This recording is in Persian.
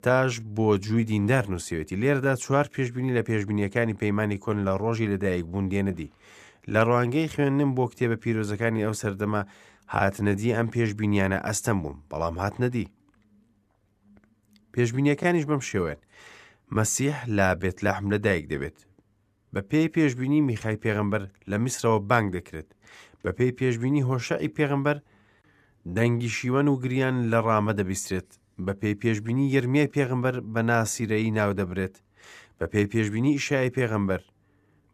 بۆ جوی دییندار نووسوێتی لێردا چوار پێشبینی لە پێشببینیەکانی پەیمانانی کۆن لە ڕۆژی لەداییکك بووندێنەدی لە ڕانگەی خوێننم بۆ کتێبە پیرۆزەکانی ئەو سەردەما، هاتن نەدی ئەم پێشب بینیانە ئەستەم بووم بەڵام هات نەدی پێشببینیەکانیش بم شێوێت مەسیح لابێت لا هەم لەدایک دەبێت بە پێی پێشبینی میخای پێغمبەر لە میسرەوە بانگ دەکرێت بە پێی پێشبینی هۆشائی پێغمبەر دەنگشیوە و گریان لە ڕامە دەبیستێت بە پێی پێشبینی یرممی پێغمبەر بە ناسیایی ناو دەبرێت بە پێی پێشببینی ئیشای پێغمبەر